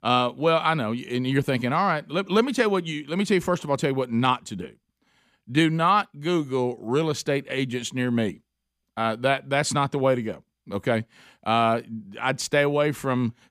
well, I know, and you're thinking. All right. Let, let me tell you, what you. Let me tell you first of all. I'll tell you what not to do. Do not Google real estate agents near me. Uh, that that's not the way to go. OK, uh, I'd stay away from